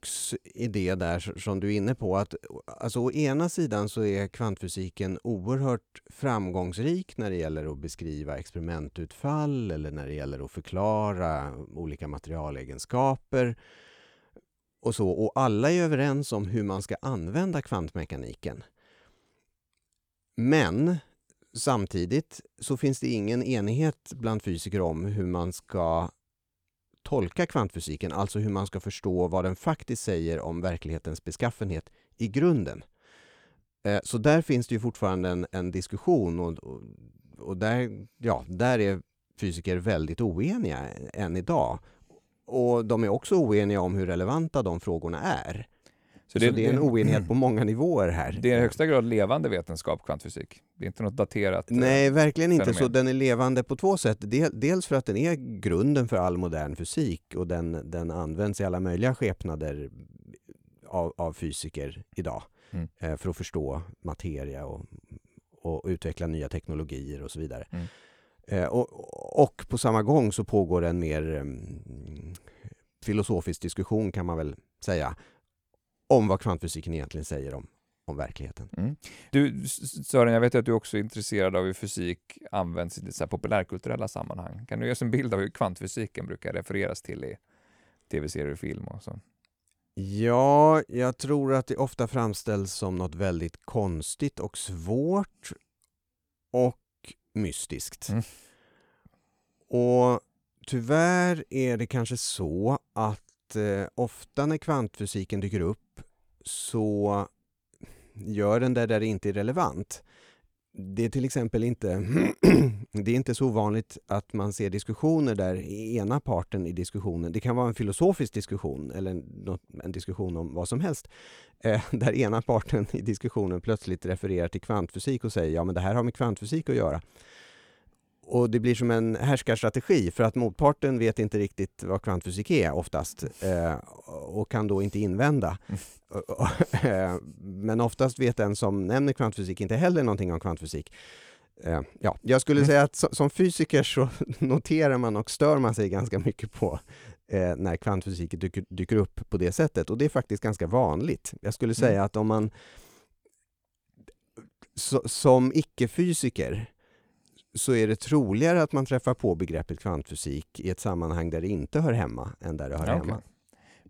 i det där som du är inne på. Att, alltså, å ena sidan så är kvantfysiken oerhört framgångsrik när det gäller att beskriva experimentutfall eller när det gäller att förklara olika materialegenskaper. Och, så, och alla är överens om hur man ska använda kvantmekaniken. Men samtidigt så finns det ingen enighet bland fysiker om hur man ska tolka kvantfysiken, alltså hur man ska förstå vad den faktiskt säger om verklighetens beskaffenhet i grunden. Så där finns det ju fortfarande en, en diskussion och, och där, ja, där är fysiker väldigt oeniga än idag. Och De är också oeniga om hur relevanta de frågorna är. Så det är, så det är en oenighet är, på m- många nivåer här. Det är i högsta grad levande vetenskap, kvantfysik. Det är inte något daterat. Nej, verkligen eh, inte. Element. Så Den är levande på två sätt. Dels för att den är grunden för all modern fysik och den, den används i alla möjliga skepnader av, av fysiker idag. Mm. För att förstå materia och, och utveckla nya teknologier och så vidare. Mm. Och på samma gång så pågår en mer filosofisk diskussion, kan man väl säga, om vad kvantfysiken egentligen säger om, om verkligheten. Mm. Du, Sören, jag vet att du också är intresserad av hur fysik används i populärkulturella sammanhang. Kan du ge oss en bild av hur kvantfysiken brukar refereras till i det vi ser och film? Också? Ja, jag tror att det ofta framställs som något väldigt konstigt och svårt. Och mystiskt. Mm. Och tyvärr är det kanske så att eh, ofta när kvantfysiken dyker upp så gör den där där det där inte är relevant. Det är till exempel inte, det är inte så vanligt att man ser diskussioner där i ena parten i diskussionen, det kan vara en filosofisk diskussion eller en diskussion om vad som helst, där ena parten i diskussionen plötsligt refererar till kvantfysik och säger ja, men det här har med kvantfysik att göra. Och Det blir som en härskarstrategi för att motparten vet inte riktigt vad kvantfysik är oftast och kan då inte invända. Men oftast vet den som nämner kvantfysik inte heller någonting om kvantfysik. Jag skulle säga att som fysiker så noterar man och stör man sig ganska mycket på när kvantfysik dyker upp på det sättet. Och Det är faktiskt ganska vanligt. Jag skulle säga att om man som icke-fysiker så är det troligare att man träffar på begreppet kvantfysik i ett sammanhang där det inte hör hemma, än där det hör ja, hemma. Okay.